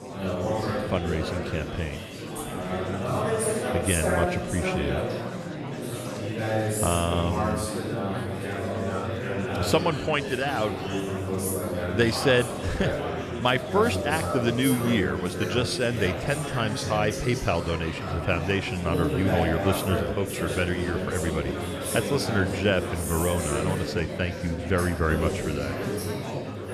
fundraising campaign. again, much appreciated. Um, someone pointed out, they said, my first act of the new year was to just send a 10 times high paypal donation to the foundation in honor of you and all your listeners with hopes for a better year for everybody. that's listener jeff in verona. and verona. i want to say thank you very, very much for that.